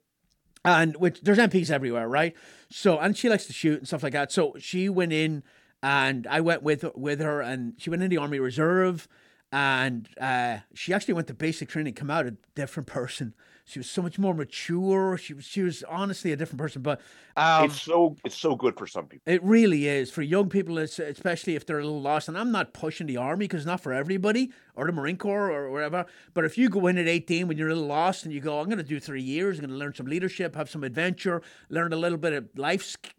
And which there's MPs everywhere, right? So, and she likes to shoot and stuff like that. So, she went in and I went with, with her, and she went in the army reserve. And uh, she actually went to basic training, come out a different person. She was so much more mature. She was, she was honestly a different person. But um, it's so, it's so good for some people. It really is for young people. It's, especially if they're a little lost. And I'm not pushing the army because not for everybody or the Marine Corps or, or whatever. But if you go in at 18 when you're a little lost and you go, I'm going to do three years. I'm going to learn some leadership, have some adventure, learn a little bit of life,